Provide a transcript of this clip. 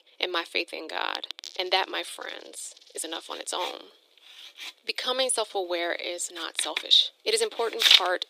and my faith in God. And that, my friends, is enough on its own. Becoming self aware is not selfish. It is an important part